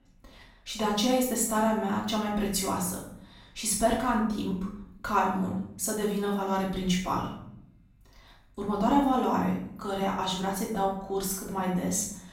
și de aceea este starea mea cea mai prețioasă. Și sper ca în timp calmul să devină valoare principală. Următoarea valoare, care aș vrea să-i dau curs cât mai des,